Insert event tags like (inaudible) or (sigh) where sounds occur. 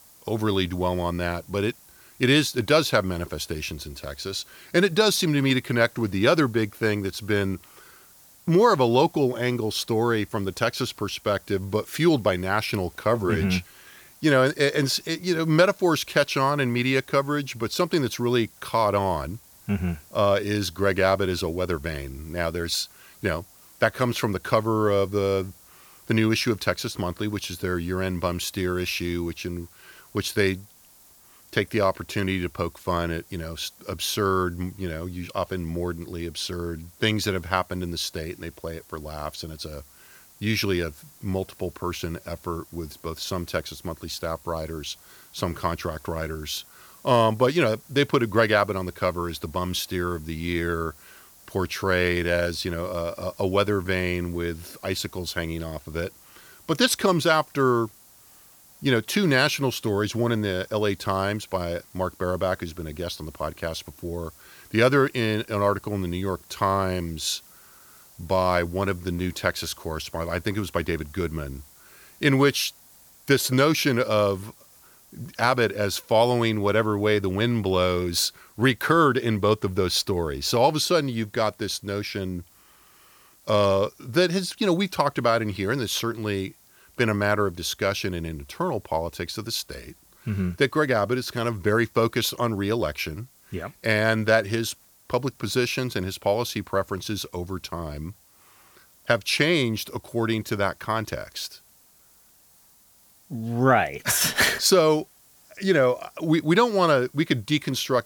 overly dwell on that, but it. It is. It does have manifestations in Texas, and it does seem to me to connect with the other big thing that's been more of a local angle story from the Texas perspective, but fueled by national coverage. Mm-hmm. You know, and, and it, you know metaphors catch on in media coverage. But something that's really caught on mm-hmm. uh, is Greg Abbott is a weather vane. Now, there's you know that comes from the cover of the, the new issue of Texas Monthly, which is their year-end bum steer issue, which in which they. Take the opportunity to poke fun at you know absurd you know often mordantly absurd things that have happened in the state, and they play it for laughs. And it's a usually a multiple person effort with both some Texas Monthly staff writers, some contract writers. Um, but you know they put a Greg Abbott on the cover as the bum steer of the year, portrayed as you know a, a weather vane with icicles hanging off of it. But this comes after. You know, two national stories, one in the LA Times by Mark Baraback, who's been a guest on the podcast before, the other in an article in the New York Times by one of the new Texas correspondents, I think it was by David Goodman, in which this notion of Abbott as following whatever way the wind blows recurred in both of those stories. So all of a sudden, you've got this notion uh, that has, you know, we've talked about in here, and this certainly. Been a matter of discussion in internal politics of the state mm-hmm. that Greg Abbott is kind of very focused on re-election, yeah. and that his public positions and his policy preferences over time have changed according to that context. Right. (laughs) so, you know, we, we don't want to. We could